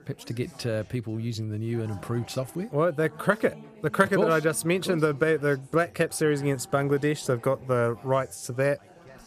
perhaps to get uh, people using the new and improved software? Well, the cricket, the cricket that I just mentioned, the, the black cap series against Bangladesh, they've got the rights to that.